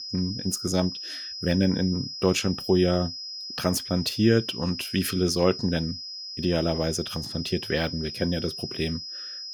insgesamt werden denn in Deutschland pro Jahr transplantiert und wie viele sollten denn idealerweise transplantiert werden. Wir kennen ja das Problem